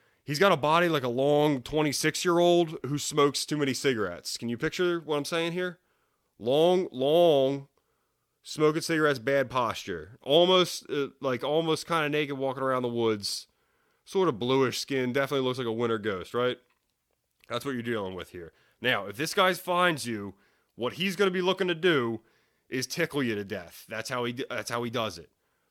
He's got a body like a long, twenty-six-year-old who smokes too many cigarettes. Can you picture what I'm saying here? Long, long, smoking cigarettes, bad posture, almost uh, like almost kind of naked, walking around the woods, sort of bluish skin. Definitely looks like a winter ghost, right? That's what you're dealing with here. Now, if this guy finds you, what he's going to be looking to do is tickle you to death. That's how he. That's how he does it.